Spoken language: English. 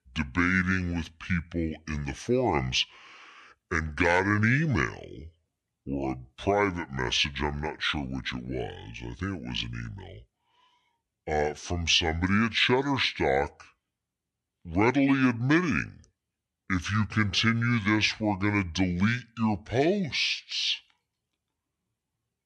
debating with people in the forums, and got an email or a private message. I'm not sure which it was. I think it was an email uh, from somebody at Shutterstock readily admitting if you continue this, we're going to delete your posts.